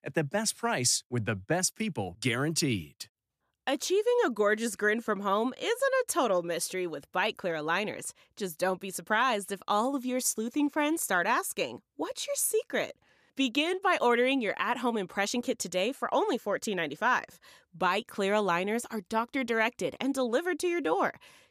at the best price with the best people guaranteed achieving a gorgeous grin from home isn't a total mystery with bite clear aligners just don't be surprised if all of your sleuthing friends start asking what's your secret Begin by ordering your at-home impression kit today for only $14.95. Byte Clear Aligners are doctor directed and delivered to your door.